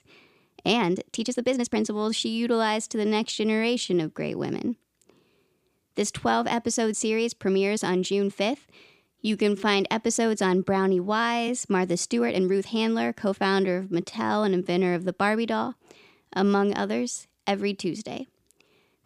and teaches the business principles she utilized to the next generation of great women. This 12 episode series premieres on June 5th. You can find episodes on Brownie Wise, Martha Stewart, and Ruth Handler, co-founder of Mattel and inventor of the Barbie doll, among others, every Tuesday.